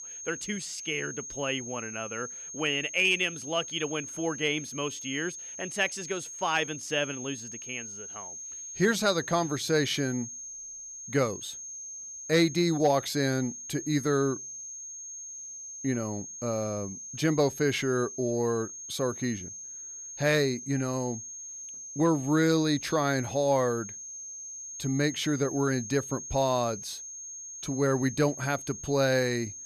they're too scared to play one another when a&m's lucky to win four games most years and texas goes five and seven and loses to kansas at home. here's how the conversation goes. Ad walks in to either, you know, uh, Jimbo Fisher or Sarkeesian. Hey, you know, we're really trying hard to make sure that we're in different pods to where we don't have to play